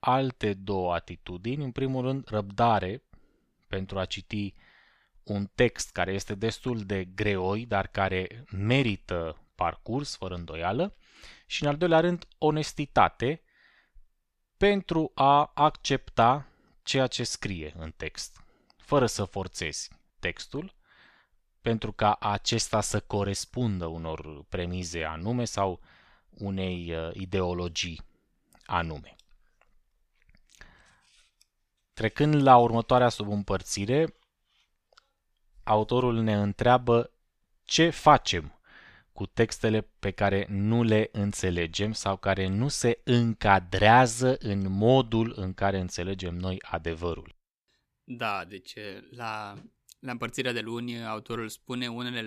alte două atitudini. În primul rând, răbdare pentru a citi un text care este destul de greoi, dar care merită parcurs, fără îndoială. Și în al doilea rând, onestitate pentru a accepta ceea ce scrie în text, fără să forțezi textul pentru ca acesta să corespundă unor premize anume sau unei ideologii anume. Trecând la următoarea subîmpărțire, autorul ne întreabă ce facem cu textele pe care nu le înțelegem sau care nu se încadrează în modul în care înțelegem noi adevărul. Da, deci la la împărțirea de luni, autorul spune unele